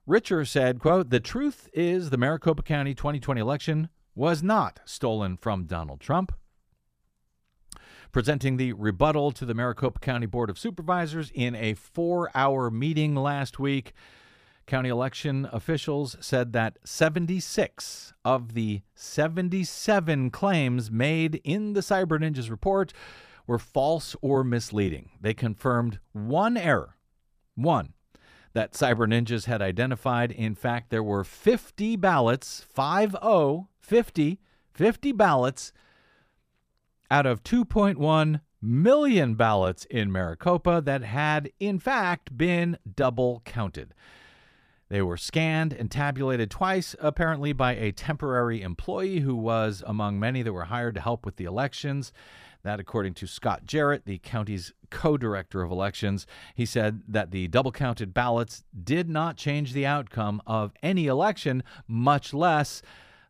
richard said quote the truth is the maricopa county 2020 election was not stolen from donald trump presenting the rebuttal to the maricopa county board of supervisors in a 4 hour meeting last week county election officials said that 76 of the 77 claims made in the cyber ninjas report were false or misleading. They confirmed one error. One that cyber ninjas had identified, in fact there were 50 ballots, 50, 50, 50 ballots out of 2.1 million ballots in Maricopa that had in fact been double counted. They were scanned and tabulated twice, apparently by a temporary employee who was among many that were hired to help with the elections. That, according to Scott Jarrett, the county's co director of elections, he said that the double counted ballots did not change the outcome of any election, much less